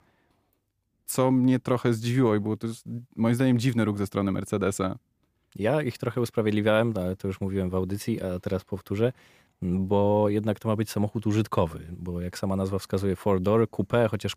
Co mnie trochę zdziwiło i było to jest, moim zdaniem dziwny ruch ze strony Mercedesa. Ja ich trochę usprawiedliwiałem, no, ale to już mówiłem w audycji, a teraz powtórzę. Bo jednak to ma być samochód użytkowy. Bo jak sama nazwa wskazuje, Fordor, coupe,